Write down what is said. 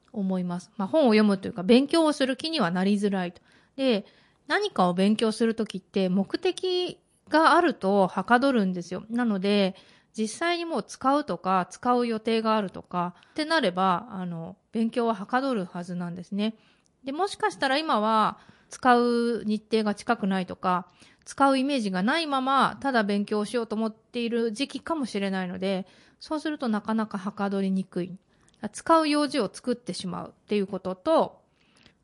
思いますまあ本を読むというか勉強をする気にはなりづらいと。で、何かを勉強するときって目的があるとはかどるんですよなので実際にもう使うとか使う予定があるとかってなればあの勉強はははかどるはずなんですねでもしかしたら今は使う日程が近くないとか使うイメージがないままただ勉強しようと思っている時期かもしれないのでそうするとなかなかはかどりにくい使う用事を作ってしまうっていうことと